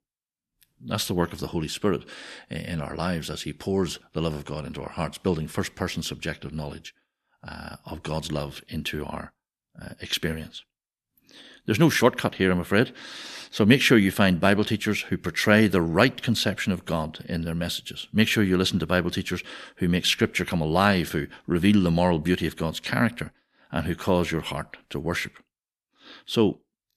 That's the work of the Holy Spirit in our lives as He pours the love of God into our hearts, building first person subjective knowledge of God's love into our experience. There's no shortcut here, I'm afraid. So make sure you find Bible teachers who portray the right conception of God in their messages. Make sure you listen to Bible teachers who make Scripture come alive, who reveal the moral beauty of God's character and who calls your heart to worship so